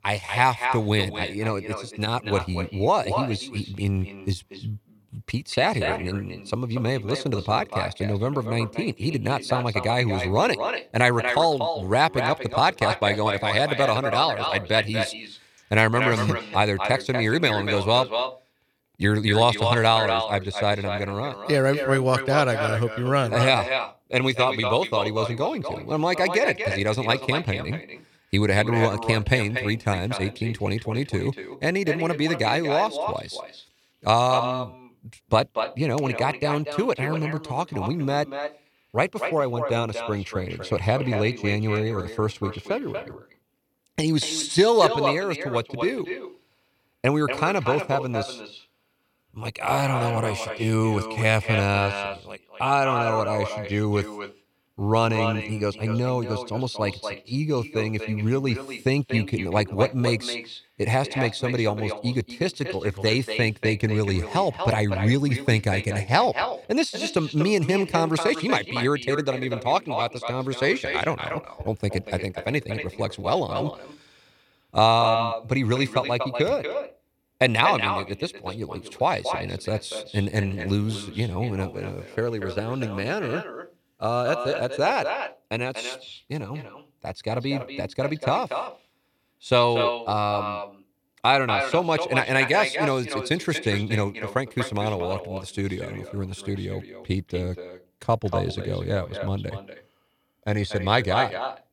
I have to win. I, you know, it's just not what he was. He was he, in his Pete sat here, and in, some of you may have listened to the podcast in November of 19. He did not sound like a guy who was running. And I recall wrapping up the podcast by going, if I had to bet $100, I'd bet he's, and I remember him either texting me or emailing him and goes, well, you are you lost $100. I've decided I'm going to run. Yeah, right before he walked out, I go, I hope you run. Yeah. And we thought, we both thought he wasn't going to. I'm like, I get it because he doesn't like campaigning. He would have had to run a campaign three times, 18, 20, 22, and he didn't want to be the guy who lost twice. Um, but, you know, when he got down to it, and I remember talking and We met right before I went down to spring training. So it had to be late January or the first week of February. And he was still up in the air as to what to do. And we were kind of both having this, I'm like, I don't know what I should do with calf and ass. And he's like, I don't know what I should do with running. And he goes, I know he goes, it's almost like it's an ego thing. If you really think you can, like what makes it has to make somebody almost egotistical if they think they can really help but i really think i can help and this is just a me and him conversation he might be irritated that i'm even talking about this conversation i don't know I don't think it i think if anything it reflects well on him um, but he really felt like he could and now i mean at this point you lose twice i mean it's, that's that's and, and lose you know in a, in a fairly resounding manner uh that's it, that's that and that's you know that's got to be that's got to be tough so um I don't know so much. And I, and I guess, you know, it's, it's interesting. You know, the Frank Cusimano walked into the studio. I don't know if you were in the studio, Pete, a couple days ago. Yeah, it was Monday. And he said, my God,